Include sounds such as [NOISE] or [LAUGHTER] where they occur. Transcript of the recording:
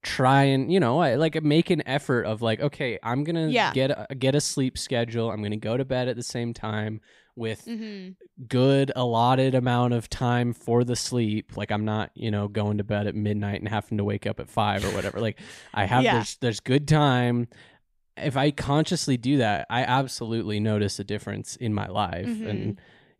try and you know, I, like make an effort of like okay, I'm going to yeah. get a, get a sleep schedule, I'm going to go to bed at the same time with mm-hmm. good allotted amount of time for the sleep, like I'm not, you know, going to bed at midnight and having to wake up at 5 [LAUGHS] or whatever. Like I have yeah. there's there's good time if i consciously do that i absolutely notice a difference in my life mm-hmm. and